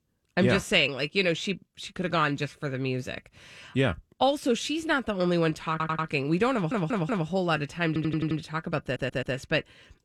yeah. just saying like you know she she could have gone just for the music. Yeah. Also, she's not the only one talking. We don't have a whole lot of time to talk about this, but